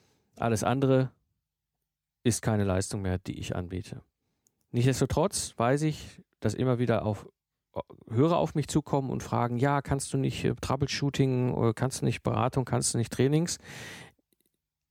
Alles andere ist keine Leistung mehr, die ich anbiete. Nichtsdestotrotz weiß ich, dass immer wieder auf, Hörer auf mich zukommen und fragen, ja, kannst du nicht Troubleshooting, oder kannst du nicht Beratung, kannst du nicht Trainings?